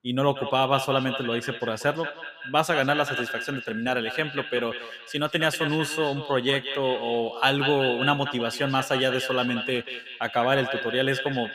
y no lo ocupaba, solamente lo hice por hacerlo, vas a ganar la satisfacción de terminar el ejemplo, pero si no tenías un uso, un proyecto o algo, una motivación más allá de solamente acabar el tutorial, es como